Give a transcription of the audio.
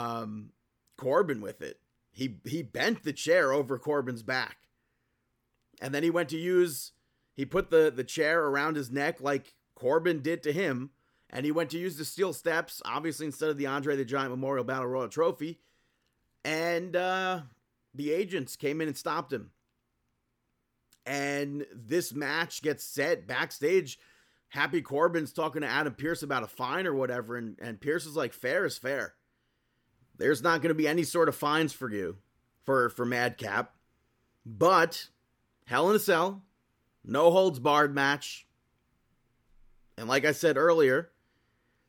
corbin with it he he bent the chair over corbin's back and then he went to use he put the the chair around his neck like corbin did to him and he went to use the steel steps obviously instead of the andre the giant memorial battle royal trophy and uh the agents came in and stopped him and this match gets set backstage happy corbin's talking to adam pierce about a fine or whatever and and pierce is like fair is fair there's not going to be any sort of fines for you for for Madcap. But hell in a cell, no holds barred match. And like I said earlier,